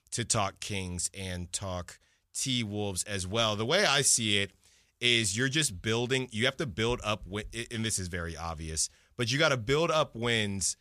to talk Kings and talk T-Wolves as well. The way I see it is you're just building, you have to build up, and this is very obvious, but you got to build up wins